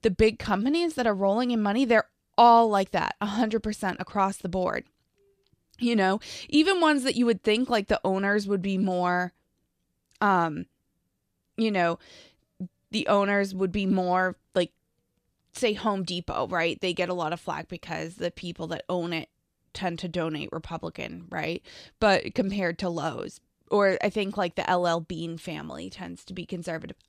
the big companies that are rolling in money they're all like that 100% across the board. You know, even ones that you would think like the owners would be more um you know the owners would be more like Say Home Depot, right? They get a lot of flack because the people that own it tend to donate Republican, right? But compared to Lowe's, or I think like the LL Bean family tends to be conservative.